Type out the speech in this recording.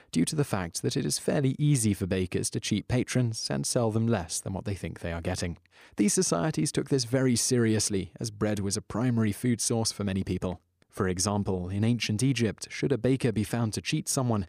due to the fact that it is fairly easy for bakers to cheat patrons and sell them less than what they think they are getting. These societies took this very seriously, as bread was a primary food source for many people. For example, in ancient Egypt, should a baker be found to cheat someone,